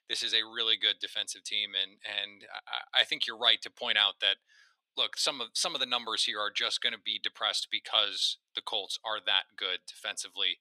this is a really good defensive team and, and i think you're right to point out that look some of some of the numbers here are just going to be depressed because the Colts are that good defensively.